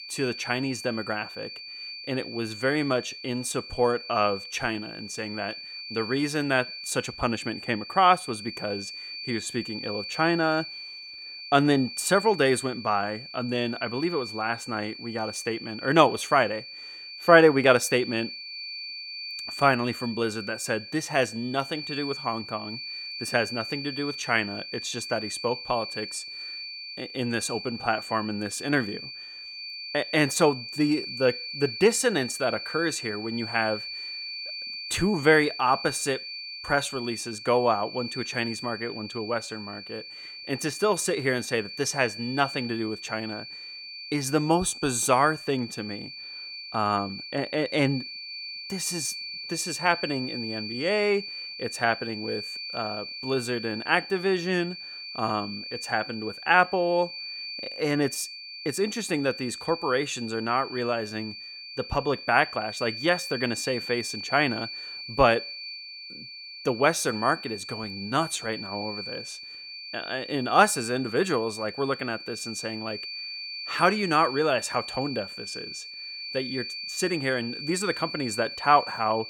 to the chinese demographic and it was very much in support of china and saying that the reason that such a punishment came across was because he was speaking ill of china and then several days went by and then i believe it was last night we got a statement or no it was friday friday we got a statement Finally, from Blizzard that said this has nothing to do with Hong Kong. This has nothing to do with China. It's just that he spoke politics in this open platform in this interview, and so the the the dissonance that occurs here when you have two very opposite press releases go out—one to a Chinese market, one to a Western market—and to still sit here and say that this has nothing to do with China is the most bizarre thing to me. Um, and, and this is this is happening in the nba it's happening with uh, blizzard and activision um, it's happened with apple and it's, it's interesting that these corporations are not realizing the public backlash like yes they're going to save face in china but the western market is going nuts right now over this and us as individuals like we're looking at this and saying like how do you not realize how tone deaf this is that you're sitting here and these are the companies that tout how,